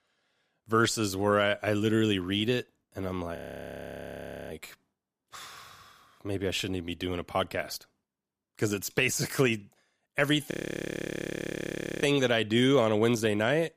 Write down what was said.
verses where I, I literally read it and I'm like, maybe I shouldn't even be doing a podcast because it's basically everything that I do on a Wednesday night.